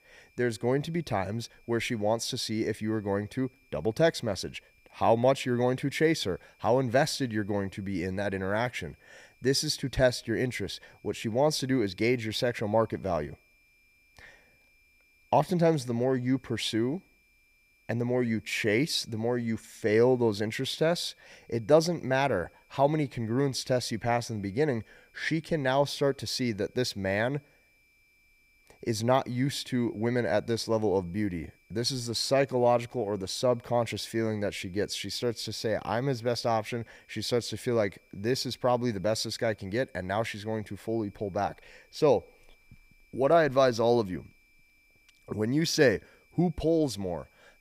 There's going to be times where she wants to see if you are going to double text message, how much you're going to chase her, how invested you're going to be in that interaction. This is to test your interest. What she wants to do is gauge your sexual market value. Oftentimes, the more you pursue and the more you chase, the more you fail those interest tests, it doesn't matter how many congruence tests you pass in the beginning. She can now start to see that this man is not used to women at this level of beauty. This is the psychological or the subconscious feeling that she gets. She starts to say, I'm his best option. She starts to feel like this is probably the best this guy can get. And now she's going to fully pull back. So, what I advise all of you, when you say who pulls more,